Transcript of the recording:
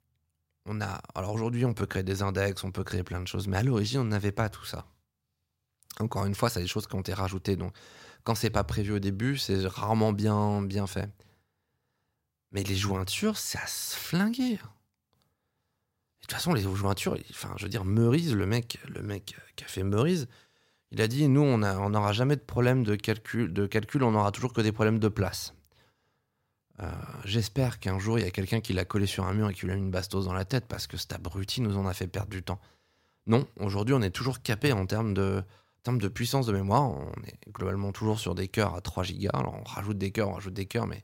on a alors aujourd'hui on peut créer des index on peut créer plein de choses mais à l'origine on n'avait pas tout ça encore une fois, c'est des choses qui ont été rajoutées. Donc quand c'est pas prévu au début, c'est rarement bien, bien fait. Mais les jointures, c'est à se flinguer. De toute façon, les jointures... enfin, Je veux dire, Meurise, le mec, le mec qui a fait Meurise, il a dit, nous, on n'aura jamais de problème de calcul, de calcul on n'aura toujours que des problèmes de place. Euh, j'espère qu'un jour, il y a quelqu'un qui l'a collé sur un mur et qui lui a mis une bastose dans la tête parce que cet abruti nous en a fait perdre du temps. Non, aujourd'hui, on est toujours capé en termes de de puissance de mémoire, on est globalement toujours sur des cœurs à 3 Giga. On rajoute des cœurs, on rajoute des cœurs, mais